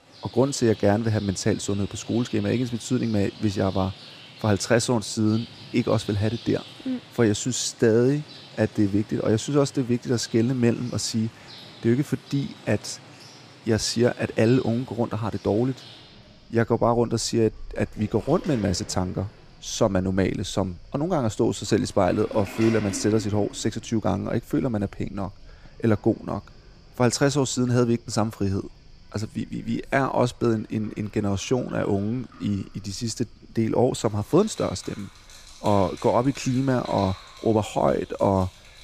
Og grund til, at jeg gerne vil have mental sundhed på skoleskema, er ikke ens betydning med, at hvis jeg var for 50 år siden, ikke også vil have det der. Mm. For jeg synes stadig, at det er vigtigt. Og jeg synes også, det er vigtigt at skælne mellem og sige, det er jo ikke fordi, at jeg siger, at alle unge går rundt og har det dårligt. Jeg går bare rundt og siger, at, vi går rundt med en masse tanker, som er normale, som, og nogle gange at stå sig selv i spejlet og føler at man sætter sit hår 26 gange, og ikke føler, at man er pæn nok eller god nok. For 50 år siden havde vi ikke den samme frihed. Altså vi, vi, vi er også blevet en, en, en generation af unge i, i de sidste del år, som har fået en større stemme, og går op i klima og råber højt, og